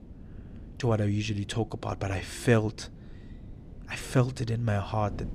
to what I usually talk about. But I felt I felt it in my heart that